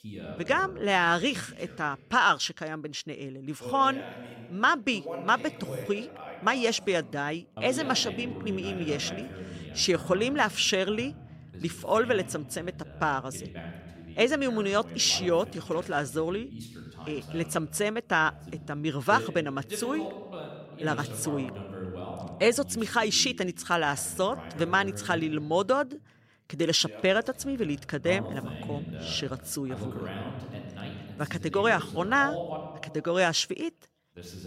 וגם להעריך את הפער שקיים בין שני אלה, לבחון מה בי, מה בתוכי, מה יש בידיי, איזה משאבים פנימיים יש לי שיכולים לאפשר לי לפעול ולצמצם את הפער הזה. איזה מימוניות אישיות יכולות לעזור לי אה, לצמצם את, ה, את המרווח בין המצוי לרצוי. איזו צמיחה אישית אני צריכה לעשות ומה אני צריכה ללמוד עוד כדי לשפר את עצמי ולהתקדם אל המקום שרצוי עבורי. והקטגוריה האחרונה, הקטגוריה השביעית,